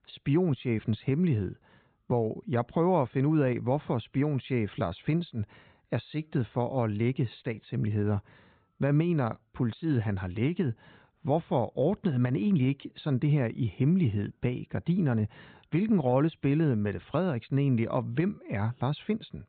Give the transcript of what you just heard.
Spionchefens Hemmelighed, hvor jeg prøver at finde ud af, hvorfor spionchef Lars Finsen er sigtet for at lægge statshemmeligheder. Hvad mener politiet, han har lægget? Hvorfor ordnede man egentlig ikke sådan det her i hemmelighed bag gardinerne? Hvilken rolle spillede Mette Frederiksen egentlig, og hvem er Lars Finsen?